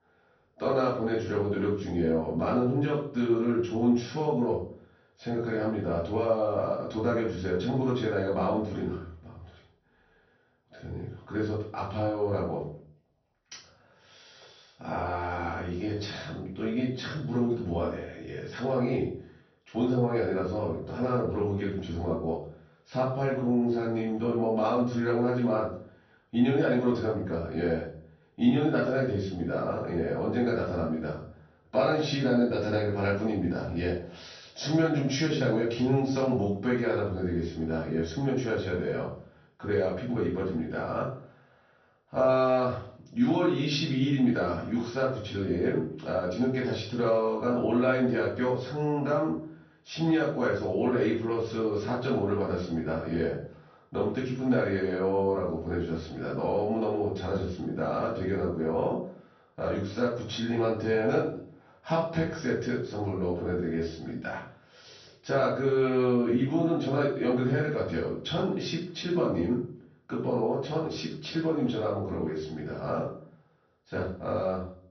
떠나보내주려고 노력 중이에요. 많은 흔적들을 좋은 추억으로 생각하려 합니다. 도와, 도닥여 주세요. 참고로 제 나이가 마운인린 아유, 마운두 그래서 또 아파요라고 아, 이게 참또 이게 참 물어보기도 뭐하네. 예. 상황이 좋은 상황이 아니라서 또 하나하나 물어보기가좀 죄송하고 4804님도 뭐 마음 둘이라고는 하지만 인연이 아닌 걸 어떻게 합니까? 예. 인연이 나타나게 되 있습니다. 예. 언젠가 나타납니다. 빠른 시일 안에 나타나기 바랄 뿐입니다. 예. 숙면 좀 취하시라고요. 기능성 목베개 하나 보내 드리겠습니다. 예. 숙면 취하셔야 돼요. 그래야 피부가 이뻐집니다. 아, 6월 22일입니다. 6497님. 아, 뒤늦게 다시 들어간 온라인 대학교 상담심리학과에서 올 A플러스 4.5를 받았습니다. 예, 너무 뜻깊은 날이에요. 라고 보내주셨습니다. 너무너무 잘하셨습니다. 대견하고요. 아, 6497님한테는 핫팩 세트 선물로 보내드리겠습니다. 자, 그, 이분은 전화 연결해야 될것 같아요. 1017번님. 끝번호 1017번님 전화 한번 걸어보겠습니다. 자, 아